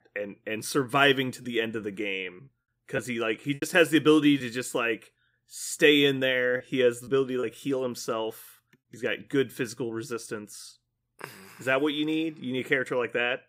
and and surviving to the end of the game because he like he just has the ability to just like stay in there he has the ability to like heal himself he's got good physical resistance is that what you need you need a character like that